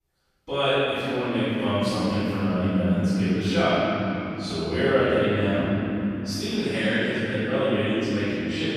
but if you want to make fun of something for 90 minutes, give it a shot. So, where are they now? Stephen Herrick has been relegated to making shit